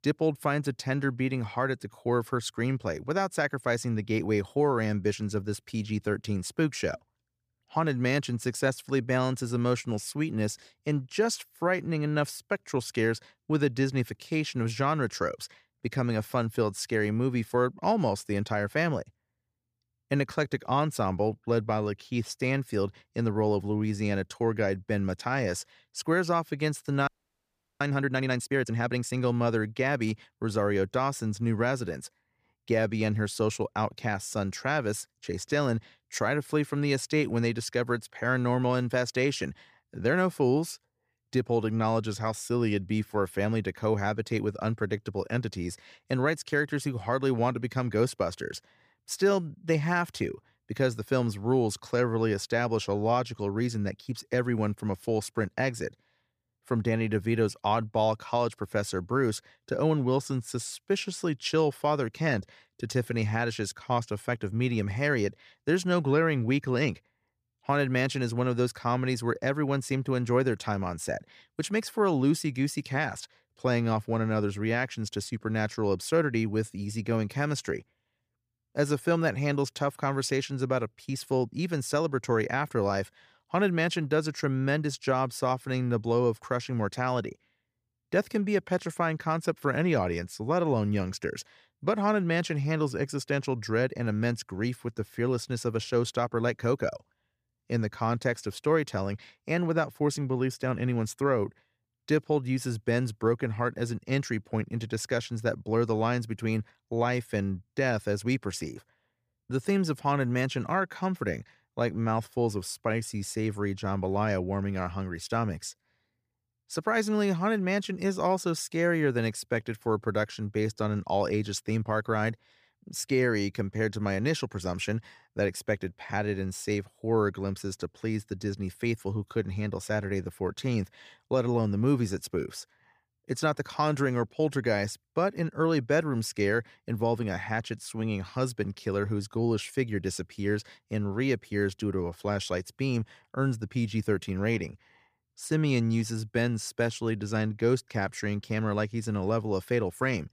Dippold finds a tender, beating heart at the core of her screenplay without sacrificing the gateway horror ambitions of this PG 13 spook show. Haunted Mansion successfully balances emotional sweetness and just frightening enough spectral scares with a Disneyfication of genre tropes, becoming a fun filled, scary movie for almost the entire family. An eclectic ensemble, led by Lakeith Stanfield in the role of Louisiana tour guide Ben Matthias, squares off against the 999 spirits inhabiting single mother Gabby Rosario Dawson's new residence. Gabby and her social outcast son Travis, Chase Dillon, try to flee from the estate when they discover its paranormal infestation. They're no fools. Dipold acknowledges how silly it'd be for a family to cohabitate with unpredictable entities and writes characters who hardly want to become Ghostbusters. Still, they have to, because the film's rules cleverly establish a logical reason that keeps everyone from a full sprint exit. From Danny DeVito's oddball college professor Bruce to Owen Wilson's suspiciously chill Father Kent to Tiffany Haddish's cost-effective medium Harriet, there's no glaring weak link. Haunted Mansion is one of those comedies where everyone seemed to enjoy their time on set, which makes for a loosey-goosey cast playing off one another's reactions to supernatural absurdity with easygoing chemistry. As a film that handles tough conversations about a peaceful, even celebratory afterlife. Haunted Mansion does a tremendous job softening the blow of crushing mortality. Death can be a petrifying concept for any audience, let alone youngsters, but Haunted Mansion handles existential dread and immense grief with the fearlessness of a showstopper like Coco. In the context of storytelling, and without forcing beliefs down anyone's throat, Diphold uses Ben's broken heart as an entry point into discussions that blur the lines between life and death as we perceive. The themes of Haunted Mansion are comforting. Like mouthfuls of spicy, savory jambalaya warming our hungry stomachs. Surprisingly, Haunted Mansion is also scarier than expected for a production based on an all ages theme park ride. Scary compared to my initial presumption that expected padded and safe horror glimpses to please the Disney faithful who couldn't handle Saturday the 14th, let alone the movies it spoofs. It's not the conjuring or poltergeist, but an early bedroom scare involving a hatchet swinging husband killer whose ghoulish figure disappears and reappears due to a flashlight's beam earns the PG 13 rating. Simeon uses Ben's specially designed ghost capturing camera like he's in a level of fatal frame.